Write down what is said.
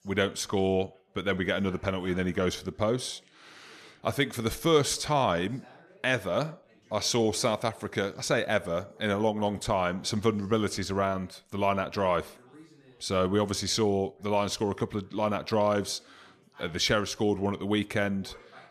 we don't score but then we get another penalty and then he goes for the post i think for the first time ever i saw south africa i say ever in a long long time some vulnerabilities around the line out drive so we obviously saw the lions score a couple of line out drives the sheriff scored one at the weekend